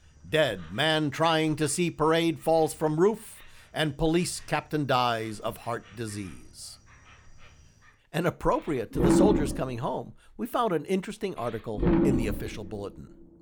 dead man trying to see parade falls from roof and police captain dies of heart disease and appropriate to the soldiers coming home, we found an interesting article in the official bulletin.